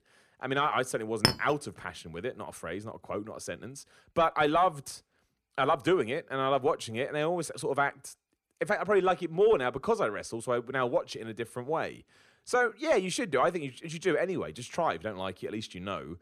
I mean I, I certainly wasn't out of passion with it, not a phrase, not a quote, not a sentence. But I loved I love doing it and I love watching it and I always sort of act in fact I probably like it more now because I wrestle, so I now watch it in a different way. So yeah, you should do. It. I think you should do it anyway. Just try it. if you don't like it, at least you know.